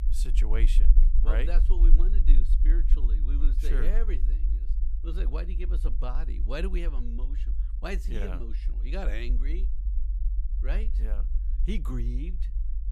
situation right well, that's what we want to do spiritually we want to say sure. everything is was like why did he give us a body why do we have emotion why is he yeah. emotional he got angry right yeah he grieved